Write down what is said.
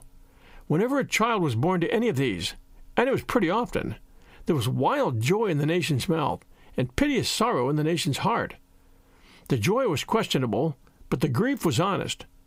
Whenever a child was born to any of these, and it was pretty often, there was wild joy in the nation's mouth and piteous sorrow in the nation's heart. The joy was questionable, but the grief was honest,